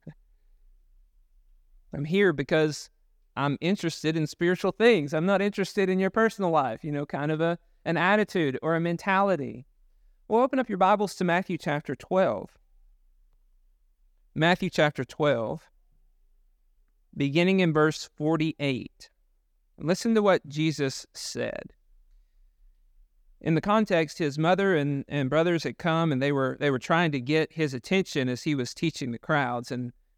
i'm here because I'm interested in spiritual things. I'm not interested in your personal life, you know, kind of a an attitude or a mentality. Well, open up your Bibles to Matthew chapter twelve, Matthew chapter twelve, beginning in verse forty eight. Listen to what Jesus said. In the context his mother and and brothers had come and they were they were trying to get his attention as he was teaching the crowds. and